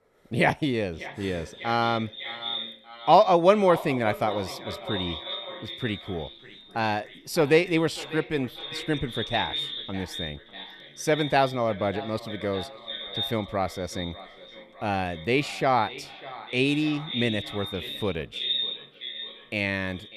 yeah he is he is um, uh, one more thing that i thought was was pretty was pretty cool uh, so they, they were scrimping for cash on this thing. $7,000 budget. Most of it goes to film processing. Uh, they shot 80 minutes worth of footage. And